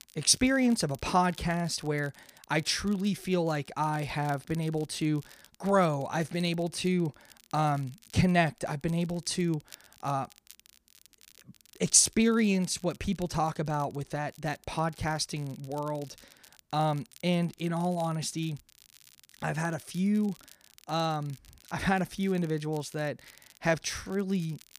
experience of a podcast where I truly feel like I have been able to grow. I've been able to um, connect. I've been able to uh, experience what people talk about with that, that podcasting world. Um, and in all honesty, I've had a few, um, I've had a few individuals that have truly,